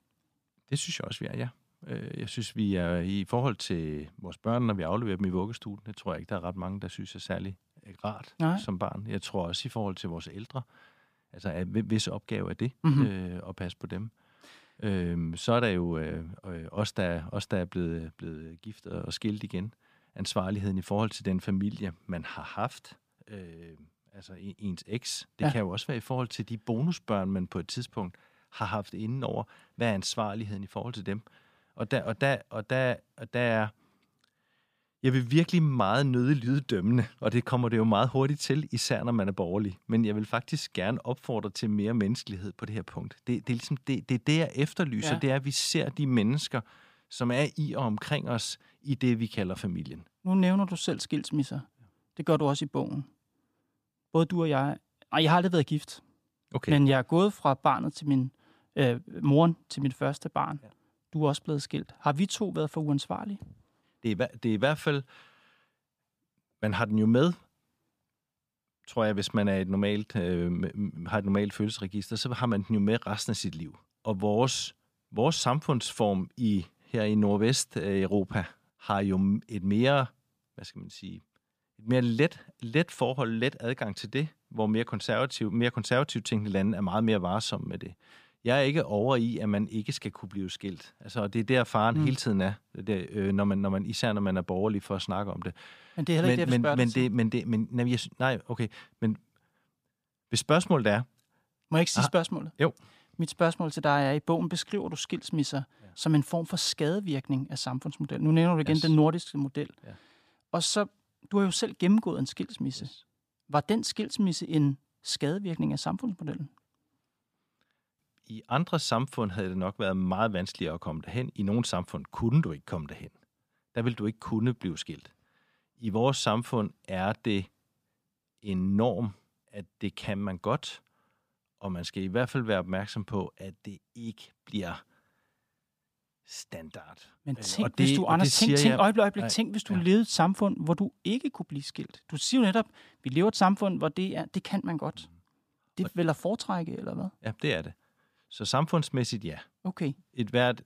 Det synes jeg også, vi er, ja. Jeg synes, vi er i forhold til vores børn, når vi afleverer dem i vuggestuen, jeg tror ikke, der er ret mange, der synes det er særlig rart Nej. som barn. Jeg tror også i forhold til vores ældre, Altså, hvis opgave er det, mm-hmm. øh, at passe på dem, øhm, så er der jo, øh, os der, der er blevet blevet giftet og skilt igen, ansvarligheden i forhold til den familie, man har haft, øh, altså ens eks, det ja. kan jo også være i forhold til de bonusbørn, man på et tidspunkt har haft indenover, hvad er ansvarligheden i forhold til dem? Og der, og der, og der, og der er... Jeg vil virkelig meget nøde lyddømmende, og det kommer det jo meget hurtigt til, især når man er borgerlig. Men jeg vil faktisk gerne opfordre til mere menneskelighed på det her punkt. Det, det er ligesom, det, det, det, jeg efterlyser. Ja. Det er, at vi ser de mennesker, som er i og omkring os, i det, vi kalder familien. Nu nævner du selv skilsmisser. Det gør du også i bogen. Både du og jeg. Og jeg har aldrig været gift. Okay. Men jeg er gået fra barnet til min øh, mor, til min første barn. Du er også blevet skilt. Har vi to været for uansvarlige? Det er, det er i hvert fald man har den jo med, tror jeg, hvis man er et normalt øh, har et normalt følelsesregister, så har man den jo med resten af sit liv. Og vores vores samfundsform i her i Nordvest-Europa øh, har jo et mere hvad skal man sige et mere let, let forhold, let adgang til det, hvor mere konservative, mere konservativt tænkte lande er meget mere varsomme med det. Jeg er ikke over i, at man ikke skal kunne blive skilt. Og altså, det er der faren mm. hele tiden er. Det er øh, når, man, når man, Især når man er borgerlig for at snakke om det. Men det er heller men, ikke det, jeg Men det vi, men det, men det, men, Nej, okay. Men hvis spørgsmålet er... Må jeg ikke sige Aha. spørgsmålet? Jo. Mit spørgsmål til dig er, at i bogen beskriver du skilsmisser ja. som en form for skadevirkning af samfundsmodellen. Nu nævner du igen yes. den nordiske model. Ja. Og så, du har jo selv gennemgået en skilsmisse. Yes. Var den skilsmisse en skadevirkning af samfundsmodellen? I andre samfund havde det nok været meget vanskeligere at komme derhen. I nogle samfund kunne du ikke komme derhen. Der ville du ikke kunne blive skilt. I vores samfund er det norm, at det kan man godt. Og man skal i hvert fald være opmærksom på, at det ikke bliver standard. Men tænk på det. Hvis du levede et samfund, hvor du ikke kunne blive skilt. Du siger jo netop, at vi lever et samfund, hvor det er det kan man godt. Mm-hmm. Det og... er at foretrække, eller hvad? Ja, det er det. Så samfundsmæssigt, ja. Okay. Et værd,